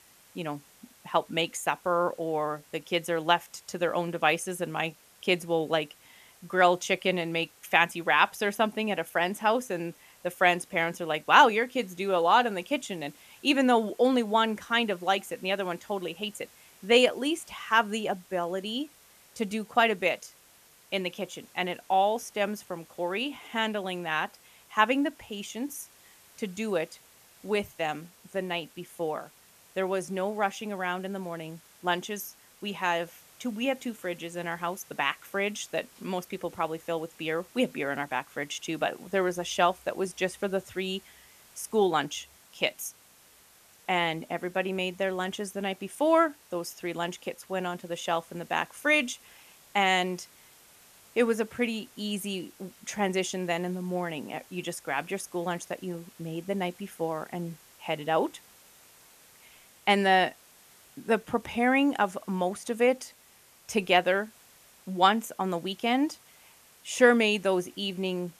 you know, help make supper, or the kids are left to their own devices, and my kids will like, grill chicken and make fancy wraps or something at a friend's house and the friend's parents are like, wow, your kids do a lot in the kitchen. And even though only one kind of likes it and the other one totally hates it, they at least have the ability to do quite a bit in the kitchen. And it all stems from Corey handling that, having the patience to do it with them the night before. There was no rushing around in the morning. Lunches we have two, we have two fridges in our house, the back fridge that most people probably fill with beer. We have beer in our back fridge too, but there was a shelf that was just for the three school lunch kits. And everybody made their lunches the night before. Those three lunch kits went onto the shelf in the back fridge. And it was a pretty easy transition then in the morning. You just grabbed your school lunch that you made the night before and headed out. And the the preparing of most of it together once on the weekend sure made those evening